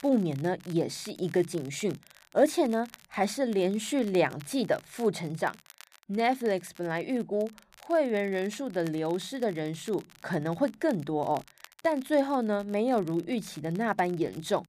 不免呢也是一个警讯，而且呢还是连续两季的负成长。Netflix 本来预估会员人数的流失的人数可能会更多哦，但最后呢没有如预期的那般严重